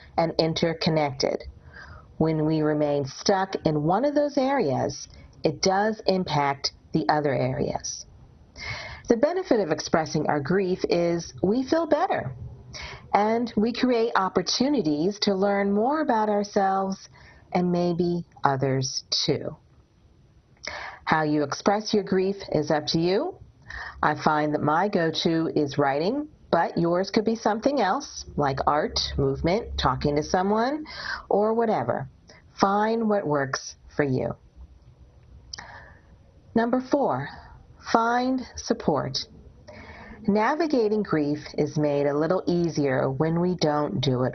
And interconnected. When we remain stuck in one of those areas, it does impact the other areas. The benefit of expressing our grief is we feel better and we create opportunities to learn more about ourselves and maybe others too. How you express your grief is up to you. I find that my go to is writing. But yours could be something else, like art, movement, talking to someone, or whatever. Find what works for you. Number four, find support. Navigating grief is made a little easier when we don't do it